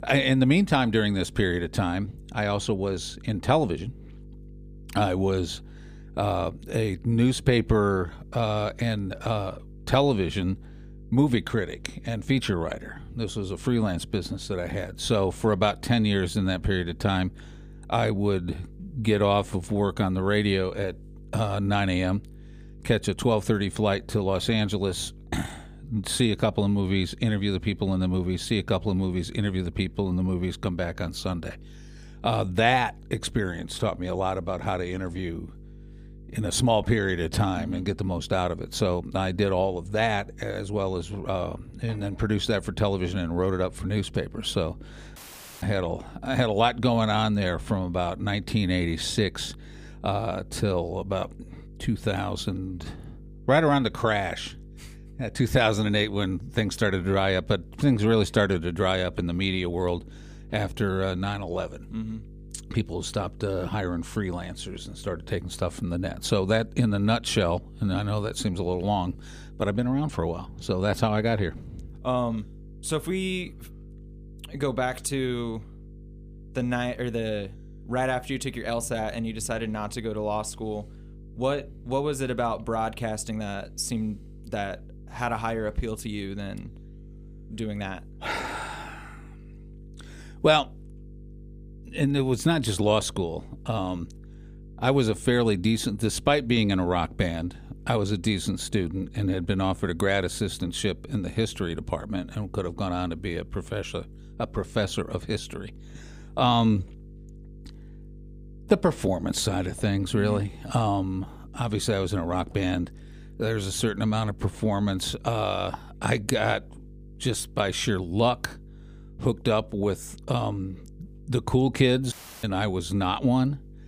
In the meantime, during this period of time, I also was in television. I was. Uh, a newspaper uh, and uh, television movie critic and feature writer. This was a freelance business that I had. So for about 10 years in that period of time, I would get off of work on the radio at uh, 9 a.m, catch a 12:30 flight to Los Angeles, see a couple of movies, interview the people in the movies, see a couple of movies, interview the people in the movies, come back on Sunday. Uh, that experience taught me a lot about how to interview, in a small period of time and get the most out of it. So I did all of that as well as, uh, and then produced that for television and wrote it up for newspapers. So uh, I had a, I had a lot going on there from about 1986 uh, till about 2000, right around the crash, uh, 2008 when things started to dry up. But things really started to dry up in the media world after 9 uh, 11. Mm hmm. People stopped uh, hiring freelancers and started taking stuff from the net. So that, in a nutshell, and I know that seems a little long, but I've been around for a while, so that's how I got here. Um, so if we go back to the night or the right after you took your LSAT and you decided not to go to law school, what what was it about broadcasting that seemed that had a higher appeal to you than doing that? well and it was not just law school um, i was a fairly decent despite being in a rock band i was a decent student and had been offered a grad assistantship in the history department and could have gone on to be a professor a professor of history um, the performance side of things really um, obviously i was in a rock band there's a certain amount of performance uh, i got just by sheer luck hooked up with um, the cool kids and I was not one,